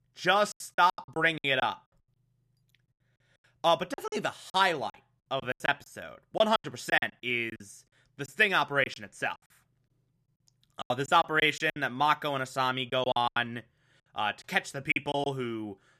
Just stop bringing it up. Uh, but definitely the highlight of this episode, one hundred percent, is the sting operation itself. Uh, this operation that Mako and Asami go on uh, to catch the people who